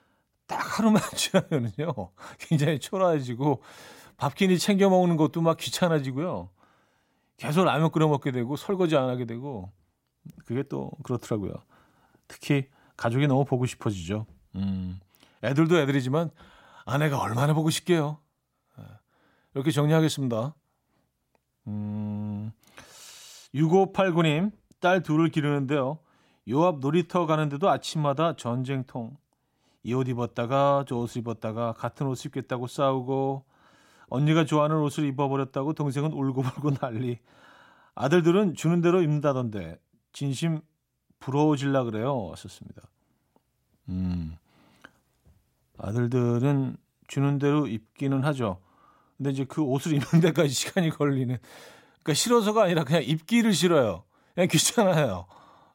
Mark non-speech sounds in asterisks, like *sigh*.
딱 하루만 지나면은요 *laughs* 굉장히 초라해지고 밥끼니 챙겨 먹는 것도 막 귀찮아지고요. 계속 라면 끓여 먹게 되고 설거지 안 하게 되고 그게 또 그렇더라고요. 특히, 가족이 너무 보고 싶어지죠. 음, 애들도 애들이지만, 아내가 얼마나 보고 싶게요. 이렇게 정리하겠습니다. 음, 6589님, 딸 둘을 기르는데요. 요앞 놀이터 가는데도 아침마다 전쟁통. 이옷 입었다가, 저옷 입었다가, 같은 옷 입겠다고 싸우고, 언니가 좋아하는 옷을 입어버렸다고, 동생은 울고불고 울고 난리. 아들들은 주는 대로 입는다던데, 진심, 부러워질라 그래요, 썼습니다. 음, 아들들은 주는 대로 입기는 하죠. 근데 이제 그 옷을 입는 데까지 시간이 걸리는, 그러니까 싫어서가 아니라 그냥 입기를 싫어요. 그냥 귀찮아요.